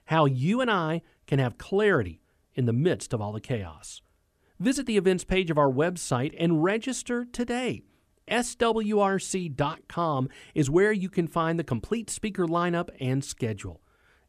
How You and I Can Have Clarity in the Midst of All the Chaos. Visit the events page of our website and register today. SWRC.com is where you can find the complete speaker lineup and schedule.